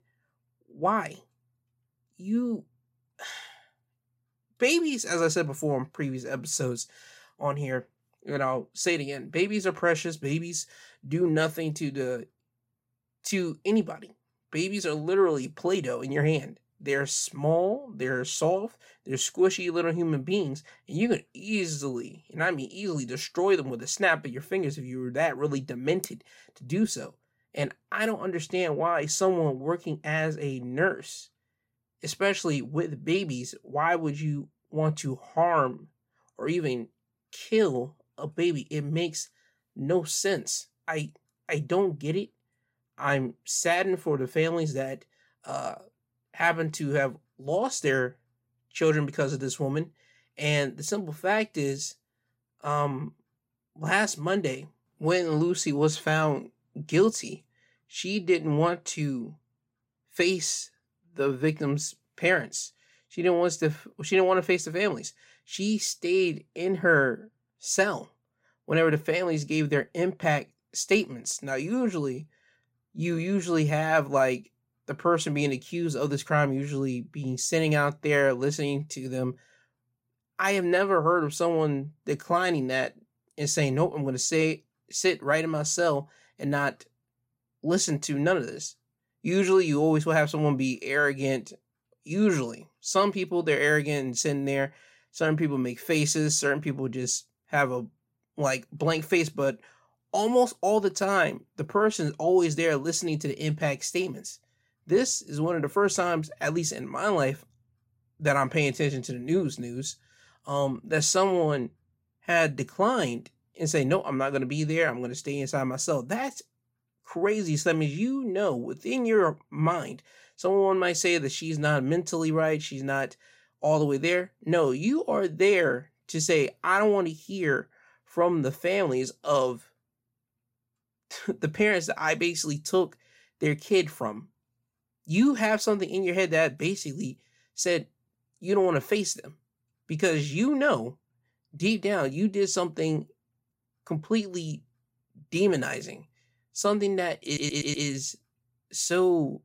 why you babies. As I said before in previous episodes on here, and I'll say it again: babies are precious. Babies do nothing to the to anybody. Babies are literally play doh in your hand. They're small. They're soft. They're squishy little human beings, and you can easily—and I mean easily—destroy them with a snap of your fingers if you were that really demented to do so. And I don't understand why someone working as a nurse, especially with babies, why would you want to harm, or even kill a baby? It makes no sense. I I don't get it. I'm saddened for the families that uh, happen to have lost their children because of this woman. And the simple fact is, um, last Monday when Lucy was found guilty. She didn't want to face the victim's parents. She didn't want to. She didn't want to face the families. She stayed in her cell. Whenever the families gave their impact statements, now usually, you usually have like the person being accused of this crime usually being sitting out there listening to them. I have never heard of someone declining that and saying, "Nope, I'm going to say sit right in my cell and not." listen to none of this usually you always will have someone be arrogant usually some people they're arrogant and sitting there some people make faces certain people just have a like blank face but almost all the time the person is always there listening to the impact statements this is one of the first times at least in my life that i'm paying attention to the news news um that someone had declined and say no i'm not going to be there i'm going to stay inside myself that's Crazy, so that I means you know within your mind, someone might say that she's not mentally right, she's not all the way there. No, you are there to say, I don't want to hear from the families of the parents that I basically took their kid from. You have something in your head that basically said you don't want to face them because you know deep down you did something completely demonizing. Something that is so